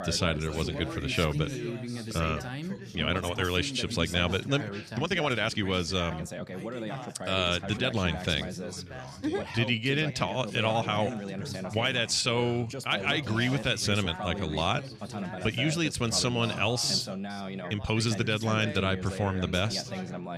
decided it wasn't good for the show, but, uh, you know, I don't know what their relationship's like now, but let me, the one thing I wanted to ask you was um, uh, the deadline thing. Mm-hmm. Did he get into all, at all how, why that's so, I, I agree with that sentiment like a lot, but usually it's when someone else imposes the deadline that I perform the best.